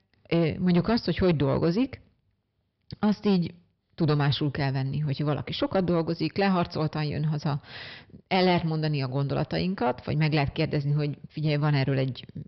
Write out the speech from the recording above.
mondjuk azt, hogy hogy dolgozik, azt így, Tudomásul kell venni, hogy valaki sokat dolgozik, leharcoltan jön haza, el lehet mondani a gondolatainkat, vagy meg lehet kérdezni, hogy figyelj, van erről egy